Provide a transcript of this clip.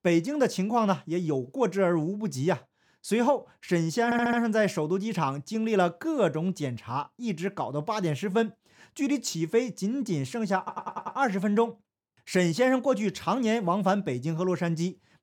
北京的情况呢也有过之而无不及啊。随后，沈先生在首都机场经历了各种检查，一直搞到八点十分，距离起飞仅仅剩下二十分钟。沈先生过去常年往返北京和洛杉矶